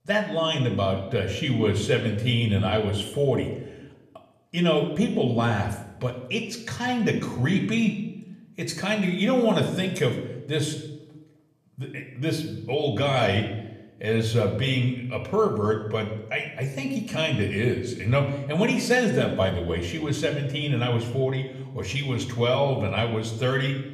that line about uh, she was 17 and i was 40 you know people laugh but it's kind of creepy it's kind of you don't want to think of this th- this old guy as uh, being a pervert but i i think he kind of is you know and when he says that by the way she was 17 and i was 40 or she was 12 and i was 30